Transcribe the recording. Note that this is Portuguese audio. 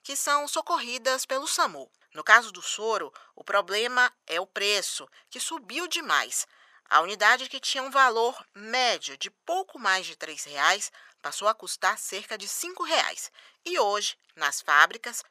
que são socorridas pelo SAMU. No caso do soro, o problema é o preço, que subiu demais. A unidade que tinha um valor médio de pouco mais de R$ 3,00, Passou a custar cerca de R$ 5,00 e hoje, nas fábricas,